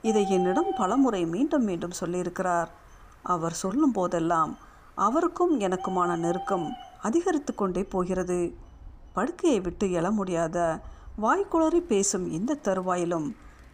இதை என்னிடம் பலமுறை மீண்டும் மீண்டும் சொல்லியிருக்கிறார் அவர் சொல்லும் போதெல்லாம் அவருக்கும் எனக்குமான நெருக்கம் அதிகரித்து கொண்டே போகிறது படுக்கையை விட்டு எழ முடியாத வாய்க்குளறி பேசும் எந்த தருவாயிலும்